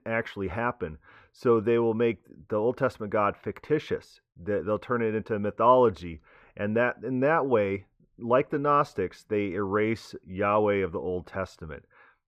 actually happen, so they will make the Old Testament God fictitious. they'll turn it into mythology, and that in that way, like the Gnostics, they erase Yahweh of the Old Testament.